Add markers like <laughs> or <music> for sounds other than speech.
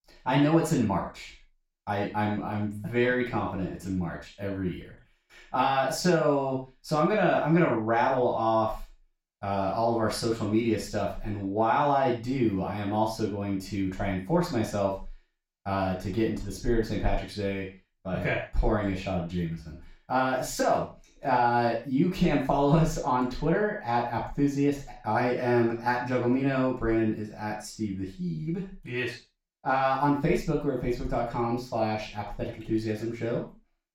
I know it's in March. I, I'm I'm very <laughs> confident it's in March every year. Uh so so I'm gonna I'm gonna rattle off uh, all of our social media stuff and while I do I am also going to try and force myself uh, to get into the spirit of St. Patrick's Day by okay. pouring a shot of Jameson. Uh, so uh, you can follow us on Twitter at Apathusiast. I am at Mino, Brandon is at Steve the Hebe. Yes he uh, on Facebook we're at facebook.com/ apathetic Enthusiasm show.